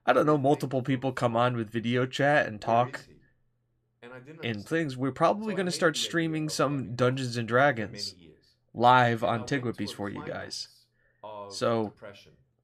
I don't know multiple people come on with video chat and talk in things, we're probably going to start streaming some Dungeons and Dragons live on Tigwippies for you guys. So